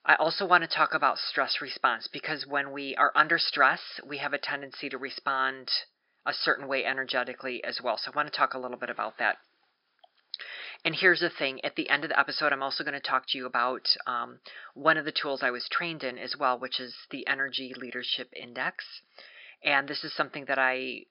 I also want to talk about stress response because when we are under stress, we have a tendency to respond a certain way energetically as well. So I want to talk a little bit about that. And here's the thing at the end of the episode, I'm also going to talk to you about um, one of the tools I was trained in as well, which is the Energy Leadership Index and this is something that I,